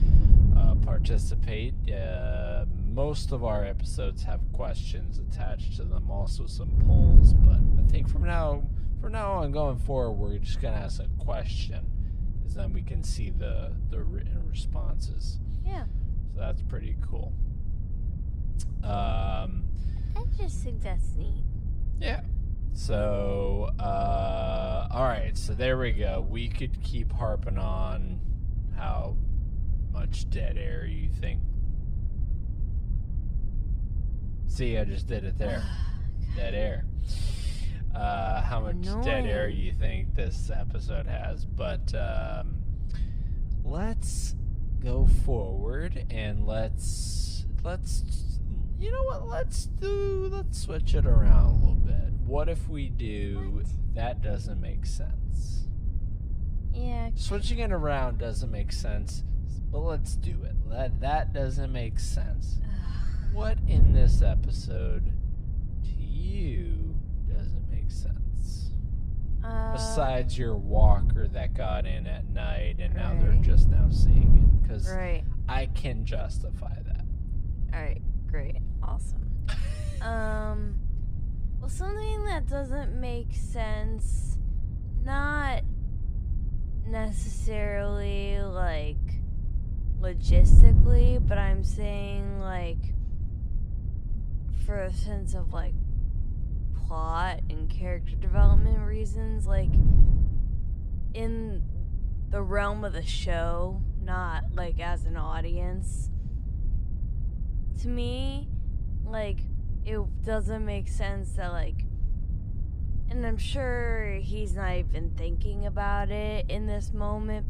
uh participate uh most of our episodes have questions attached to them also some polls but i think from now from now on going forward we're just gonna ask a question because then we can see the the written responses yeah so that's pretty cool um i just think that's neat yeah so uh all right so there we go we could keep harping on how much dead air you think see i just did it there Ugh, dead air uh how much Annoying. dead air you think this episode has but um let's go forward and let's let's you know what let's do let's switch it around a little bit what if we do what? that doesn't make sense yeah kay. switching it around doesn't make sense but let's do it Let, that doesn't make sense Ugh. what in this episode to you doesn't make sense uh, besides your walker that got in at night and now right. they're just now seeing it because right. i can justify that all right great awesome um, well something that doesn't make sense not necessarily like Logistically, but I'm saying, like, for a sense of like plot and character development reasons, like, in the realm of the show, not like as an audience. To me, like, it doesn't make sense that, like, and I'm sure he's not even thinking about it in this moment,